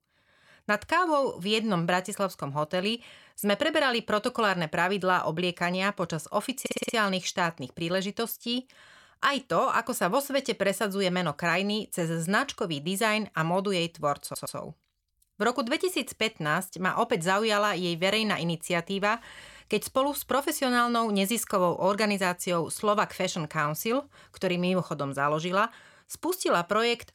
Nad kávou v jednom bratislavskom hoteli sme preberali protokolárne pravidlá obliekania počas oficiálnych štátnych príležitostí, aj to, ako sa vo svete presadzuje meno krajiny cez značkový dizajn a modu jej tvorcov. V roku 2015 ma opäť zaujala jej verejná iniciatíva, keď spolu s profesionálnou neziskovou organizáciou Slovak Fashion Council, ktorý mimochodom založila, spustila projekt